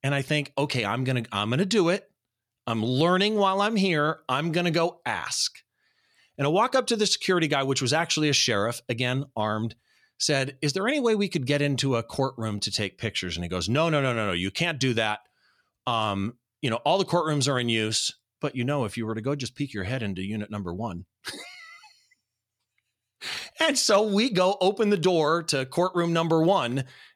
and I think, "Okay, I'm going to, I'm going to do it." I'm learning while I'm here. I'm going to go ask, and I walk up to the security guy, which was actually a sheriff, again armed. Said, "Is there any way we could get into a courtroom to take pictures?" And he goes, "No, no, no, no, no! You can't do that. Um, you know, all the courtrooms are in use." But you know, if you were to go just peek your head into unit number one. and so we go open the door to courtroom number one.